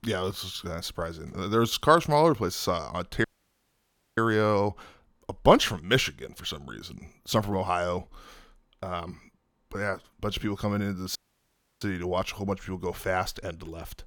yeah it was kind of surprising there's cars from all over place uh, ontario a bunch from michigan for some reason some from ohio um, but yeah a bunch of people coming into the city to watch a whole bunch of people go fast and to left